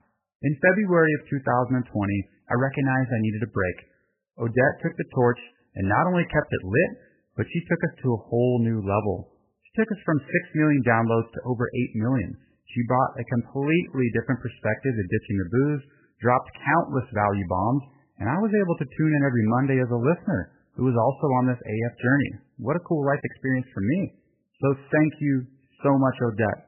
In February of 2020, I recognized I needed a break. Odette took the torch and not only kept it lit, but she took us to a whole new level. She took us from 6 million downloads to over 8 million. She brought a completely different perspective to ditching the booze, dropped countless value bombs, and I was able to tune in every Monday as a listener. Who was also on this AF journey. What a cool life experience for me. So, thank you so much, Odette.